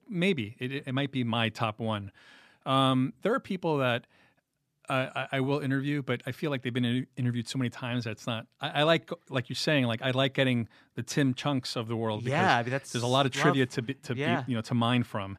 maybe it, it, it might be my top one. Um, there are people that. I, I will interview, but I feel like they've been interviewed so many times that it's not. I, I like like you're saying. Like I like getting the Tim chunks of the world. Yeah, because I mean, that's there's a lot of love. trivia to be, to yeah. be, you know to mine from,